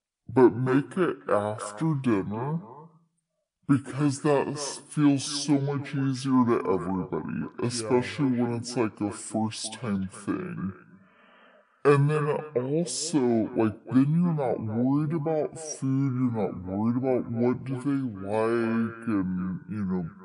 but make it after dinner because that feels so much easier to everybody, especially yeah. when it's like a first time thing and then it also like then you're not worried about food you're not worried about what do they like and you know